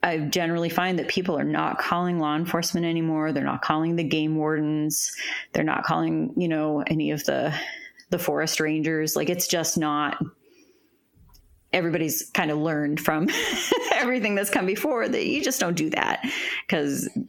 i generally find that people are not calling law enforcement anymore they're not calling the game wardens they're not calling you know any of the the forest rangers, like it's just not everybody's kind of learned from everything that's come before that you just don't do that because